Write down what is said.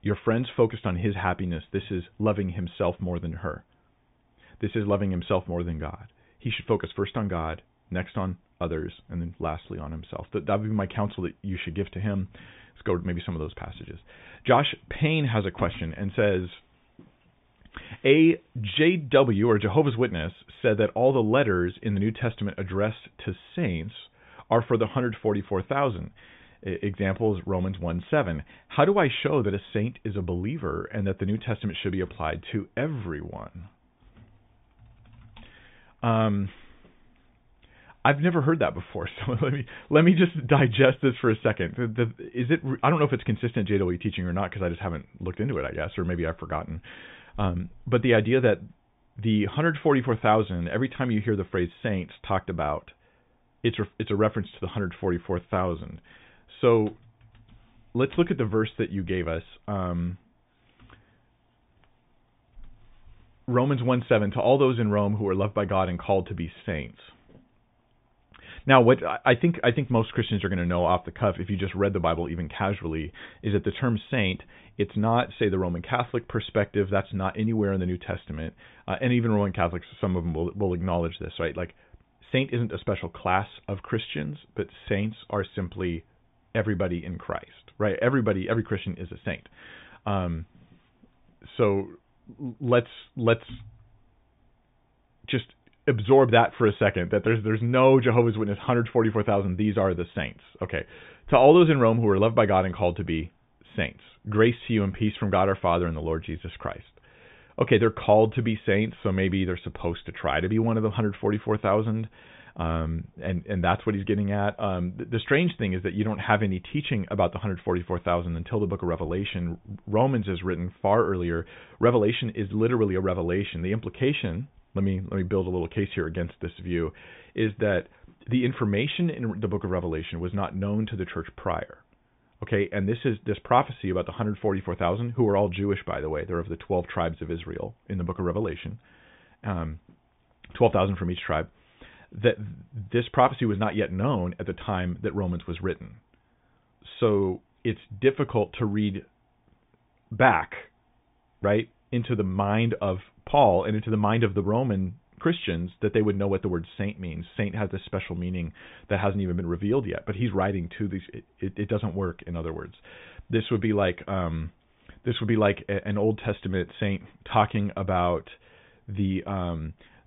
your friend's focused on his happiness. This is loving himself more than her. This is loving himself more than God. He should focus first on God. Next, on others, and then lastly, on himself. That, that would be my counsel that you should give to him. Let's go to maybe some of those passages. Josh Payne has a question and says A JW or Jehovah's Witness said that all the letters in the New Testament addressed to saints are for the 144,000. Examples Romans 1 7. How do I show that a saint is a believer and that the New Testament should be applied to everyone? Um. I've never heard that before. So let me let me just digest this for a second. The, the, is it, I don't know if it's consistent JW teaching or not because I just haven't looked into it. I guess or maybe I've forgotten. Um, but the idea that the hundred forty four thousand every time you hear the phrase saints talked about, it's re, it's a reference to the hundred forty four thousand. So let's look at the verse that you gave us. Um, Romans 1.7, to all those in Rome who are loved by God and called to be saints. Now what I think I think most Christians are going to know off the cuff if you just read the Bible even casually is that the term Saint, it's not say the Roman Catholic perspective, that's not anywhere in the New Testament uh, and even Roman Catholics some of them will, will acknowledge this right Like Saint isn't a special class of Christians, but saints are simply everybody in Christ, right Everybody every Christian is a saint. Um, so let's let's just, absorb that for a second that there's there's no Jehovah's witness 144,000 these are the saints okay to all those in Rome who are loved by God and called to be saints grace to you and peace from God our father and the lord Jesus Christ okay they're called to be saints so maybe they're supposed to try to be one of the 144,000 um and and that's what he's getting at um, the, the strange thing is that you don't have any teaching about the 144,000 until the book of revelation Romans is written far earlier revelation is literally a revelation the implication let me let me build a little case here against this view is that the information in the book of revelation was not known to the church prior okay and this is this prophecy about the 144,000 who are all jewish by the way they're of the 12 tribes of israel in the book of revelation um 12,000 from each tribe that this prophecy was not yet known at the time that romans was written so it's difficult to read back right into the mind of Paul and into the mind of the Roman Christians that they would know what the word saint means Saint has this special meaning that hasn't even been revealed yet but he's writing to these it, it, it doesn't work in other words this would be like um this would be like a, an Old Testament Saint talking about the um